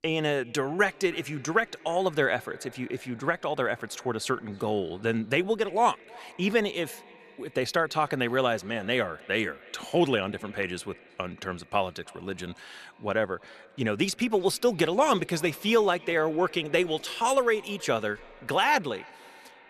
In a directed, if you direct all of their efforts, if you if you direct all their efforts toward a certain goal, then they will get along. Even if if they start talking, they realize, man, they are, they are totally on different pages with on terms of politics, religion, whatever, you know, these people will still get along because they feel like they are working, they will tolerate each other gladly